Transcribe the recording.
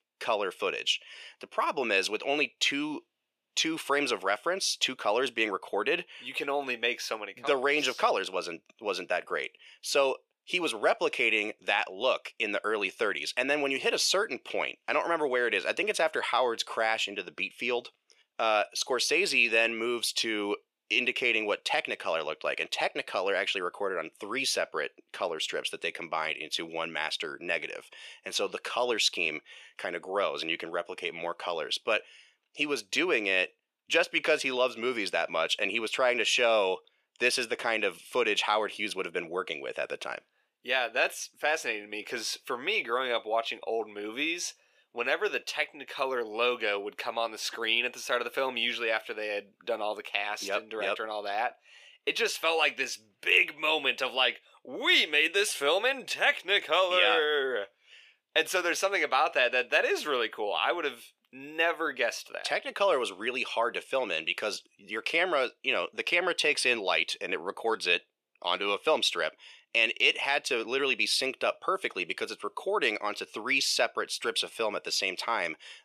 color footage. The problem is with only two two frames of reference, two colors being recorded, you can only make so many colors. The range of colors wasn't wasn't that great. So he was replicating that look in the early 30s and then when you hit a certain point i don't remember where it is i think it's after howard's crash into the beat field uh, scorsese then moves to indicating what technicolor looked like and technicolor actually recorded on three separate color strips that they combined into one master negative and so the color scheme kind of grows and you can replicate more colors but he was doing it just because he loves movies that much and he was trying to show this is the kind of footage howard hughes would have been working with at the time yeah, that's fascinating to me because for me, growing up watching old movies, whenever the Technicolor logo would come on the screen at the start of the film, usually after they had done all the cast yep, and director yep. and all that, it just felt like this big moment of like, we made this film in Technicolor. Yeah. And so there's something about that, that that is really cool. I would have never guessed that. Technicolor was really hard to film in because your camera, you know, the camera takes in light and it records it onto a film strip. And it had to literally be synced up perfectly because it's recording onto three separate strips of film at the same time